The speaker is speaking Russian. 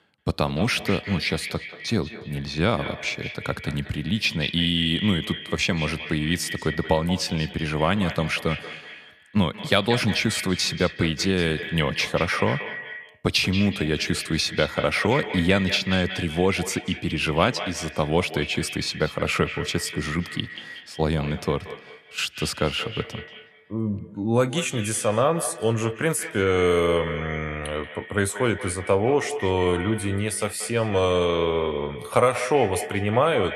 потому что Ну сейчас так делать нельзя вообще, это как-то неприлично. И, ну, и тут вообще может появиться такое дополнительное переживание о том, что ну, я должен чувствовать себя, по идее, не очень хорошо, почему-то я чувствую себя хорошо, и я начинаю тревожиться и переживать из-за того, что я чувствую себя хорошо, и получается такой жуткий слоенный торт. Что скажешь об этом? Логичный диссонанс, он же в принципе происходит из-за того, что люди не совсем хорошо